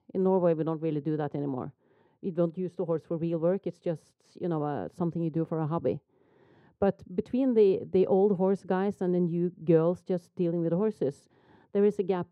in Norway, we don't really do that anymore. We don't use the horse for real work. It's just, you know, uh, something you do for a hobby. But between the, the old horse guys and the new girls just dealing with the horses, there is a gap